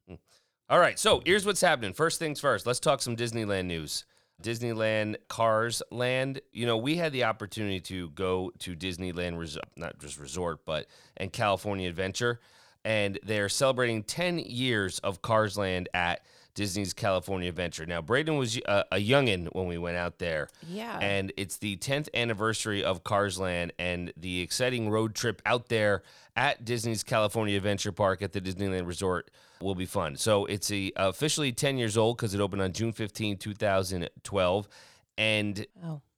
All right. So here's what's happening. First things first, let's talk some Disneyland news disneyland cars land you know we had the opportunity to go to disneyland resort not just resort but and california adventure and they're celebrating 10 years of cars land at Disney's California Adventure. Now, Brayden was a youngin' when we went out there. Yeah. And it's the 10th anniversary of Carsland, and the exciting road trip out there at Disney's California Adventure Park at the Disneyland Resort will be fun. So it's a, officially 10 years old because it opened on June 15, 2012. And